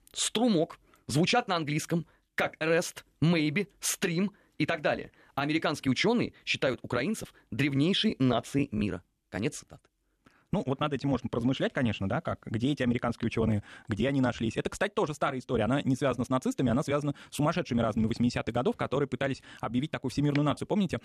струмок звучат на английском как rest, maybe, stream и так далее. А американские ученые считают украинцев древнейшей нацией мира. Конец цитаты. Ну, вот над этим можно поразмышлять, конечно, да, как где эти американские ученые, где они нашлись? Это, кстати, тоже старая история. Она не связана с нацистами, она связана с сумасшедшими разными 80-х годов, которые пытались объявить такую всемирную нацию. Помните,